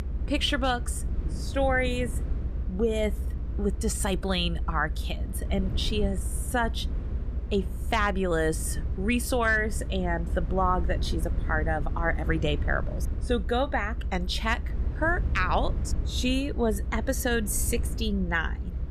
picture books stories with with discipling our kids and she is such a fabulous resource and the blog that she's a part of our everyday parables so go back and check her out she was episode 69